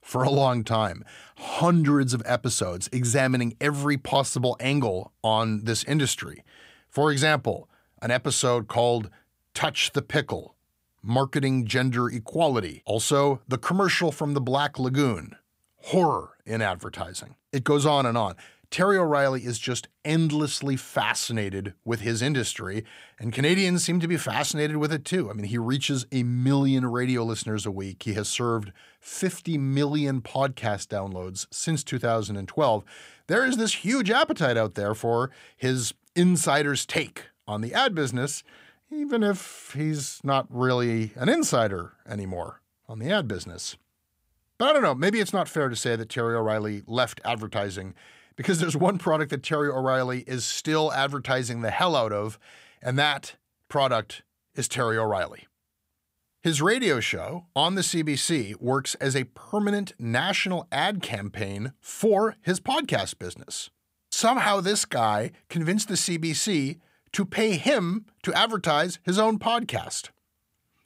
for a long time hundreds of episodes examining every possible angle on this industry. For example, an episode called Touch the Pickle. Marketing gender equality. Also, the commercial from the Black Lagoon, horror in advertising. It goes on and on. Terry O'Reilly is just endlessly fascinated with his industry, and Canadians seem to be fascinated with it too. I mean, he reaches a million radio listeners a week, he has served 50 million podcast downloads since 2012. There is this huge appetite out there for his insider's take on the ad business. Even if he's not really an insider anymore on the ad business. But I don't know, maybe it's not fair to say that Terry O'Reilly left advertising because there's one product that Terry O'Reilly is still advertising the hell out of, and that product is Terry O'Reilly. His radio show on the CBC works as a permanent national ad campaign for his podcast business. Somehow this guy convinced the CBC. To pay him to advertise his own podcast.